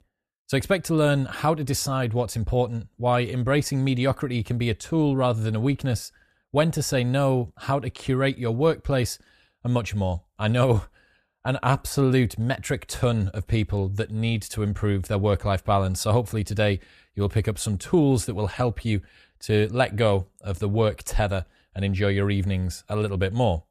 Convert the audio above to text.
So, expect to learn how to decide what's important, why embracing mediocrity can be a tool rather than a weakness, when to say no, how to curate your workplace, and much more. I know. An absolute metric ton of people that need to improve their work life balance. So, hopefully, today you will pick up some tools that will help you to let go of the work tether and enjoy your evenings a little bit more.